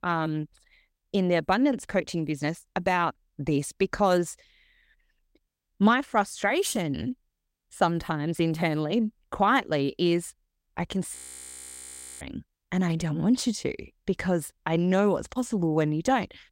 um, in the abundance coaching business about this, because my frustration sometimes internally quietly is I can see suffering and I don't want you to because I know what's possible when you don't